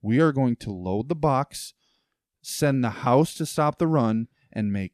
we are going to load the box, send the house to stop the run, and